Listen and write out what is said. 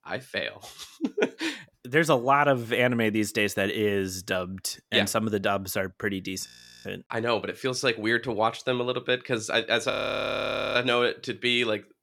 I fail. There's a lot of anime these days that is dubbed, and yeah. some of the dubs are pretty decent. I know, but it feels like weird to watch them a little bit because as I know it to be like,